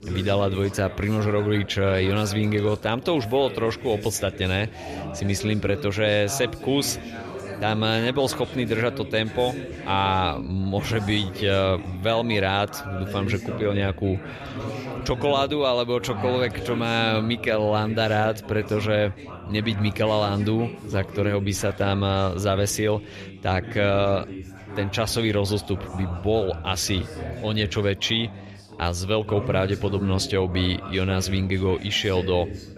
vydala dvojica Primož Roglič Jonas Vingego, tam to už bolo trošku opodstatnené si myslím, pretože Sep Kus tam nebol schopný držať to tempo a môže byť veľmi rád dúfam, že kúpil nejakú čokoládu alebo čokoľvek, čo má Mikel Landa rád, pretože nebyť Mikela Landu, za ktorého by sa tam zavesil, tak ten časový rozostup by bol asi o niečo väčší a s veľkou pravdepodobnosťou by Jonas Vingego išiel do